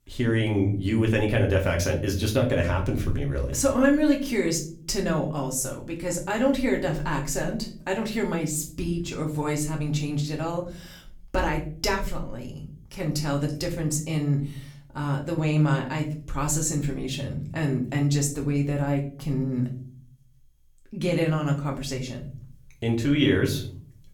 hearing you with any kind of deaf accent is just not going to happen for me, really. So I'm really curious to know also because i don't hear a deaf accent i don't hear my speech or voice having changed at all but i definitely can tell the difference in uh, the way my i th- process information and and just the way that i can get in on a conversation. in two years